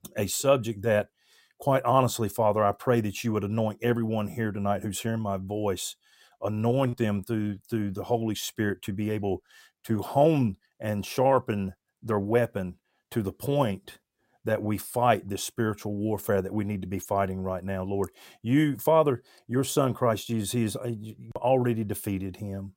a subject that Quite honestly, Father, I pray that you would anoint everyone here tonight who's hearing my voice, anoint them through, through the Holy Spirit to be able to hone and sharpen their weapon to the point that we fight this spiritual warfare that we need to be fighting right now, Lord. You, Father, your Son, Christ Jesus, He's already defeated Him.